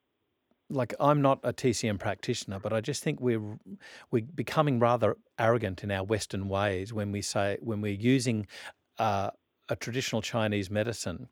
like, I'm not a TCM practitioner, but I just think we're, we're becoming rather arrogant in our Western ways when we say, when we're using uh, a traditional Chinese medicine,